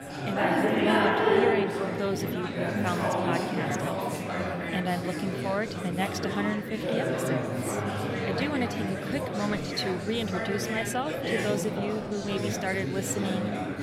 And I have loved hearing from those of you who have found this podcast helpful. And I'm looking forward to the next 150 episodes. I do want to take a quick moment to reintroduce myself to those of you who maybe started listening